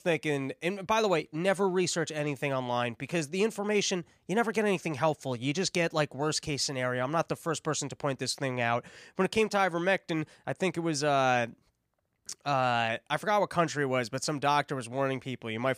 thinking. And by the way, never research anything online because the information, you never get anything helpful. You just get like worst case scenario. I'm not the first person to point this thing out. When it came to ivermectin, I think it was. Uh, uh I forgot what country it was but some doctor was warning people you might